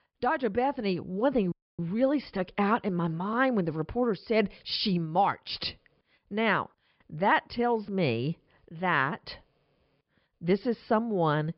Dodger Bethany, one thing really stuck out in my mind when the reporter said she marched. Now, that tells me that this is someone